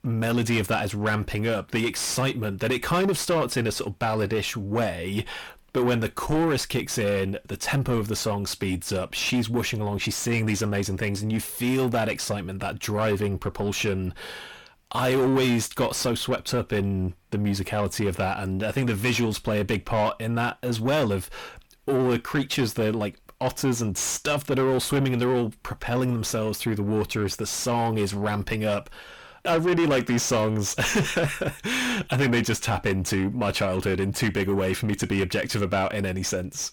melody of that is ramping up the excitement that it kind of starts in a sort of balladish way but when the chorus kicks in the tempo of the song speeds up she's washing along she's seeing these amazing things and you feel that excitement that driving propulsion i always got so swept up in the musicality of that and i think the visuals play a big part in that as well of all the creatures the like otters and stuff that are all swimming and they're all propelling themselves through the water as the song is ramping up i really like these songs i think they just tap into my childhood in too big a way for me to be objective about in any sense